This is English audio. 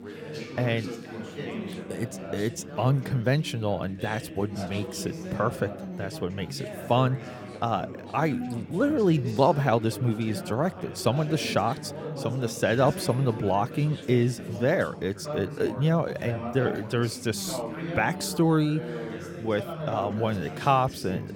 and it's it's unconventional and that's what makes it perfect that's what makes it fun uh I literally love how this movie is directed some of the shots some of the setup some of the blocking is there it's it, it you know and there there's this backstory with uh, one of the cops and